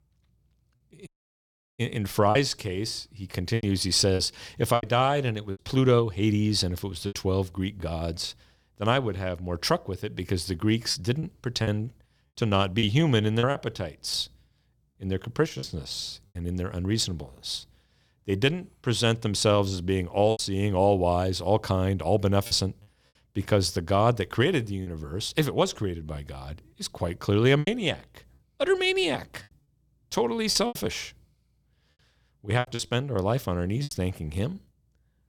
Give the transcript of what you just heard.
in, in Fry's case, he continues, he says, If I died and it was Pluto, Hades, and if it was the 12 Greek gods, then I would have more truck with it because the Greeks didn't pretend to not be human in their appetites. In their capriciousness and in their unreasonableness. They didn't present themselves as being all seeing, all wise, all kind, all beneficent, because the God that created the universe, if it was created by God, is quite clearly a maniac, utter maniac, totally selfish. We have to spend our life on our knees thanking Him.